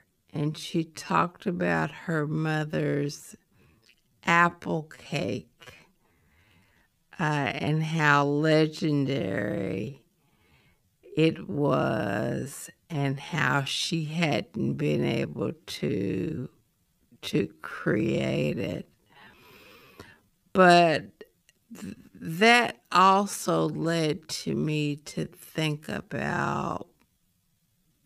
and she talked about her mother's apple cake uh, and how legendary it was, and how she hadn't been able to. To create it, but th- that also led to me to think about,